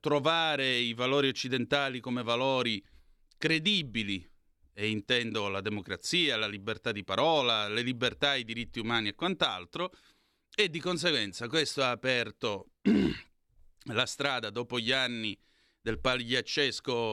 trovare i valori occidentali come valori credibili, e intendo la democrazia, la libertà di parola, le libertà, i diritti umani e quant'altro, e di conseguenza questo ha aperto la strada dopo gli anni del paliaccesco